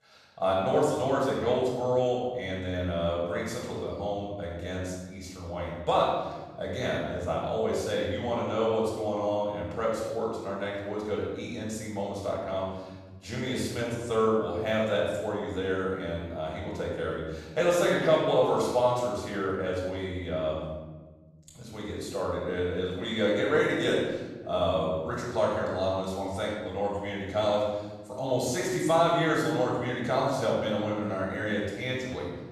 Uh, North Lenore is at Goldsboro, and then uh, Green Central is at home against Eastern Wayne. But again, as I always say, you want to know what's going on in prep sports and our neck of the woods, go to encmoments.com. Junius Smith the III will have that for you there, and uh, he will take care of you. Hey, let's thank a couple of our sponsors here as we. Uh, as we get started, as we uh, get ready to get uh, Richard Clark here on the line, we just want to thank Lenore Community College. For almost 65 years, Lenore Community College has helped men and women in our area tangibly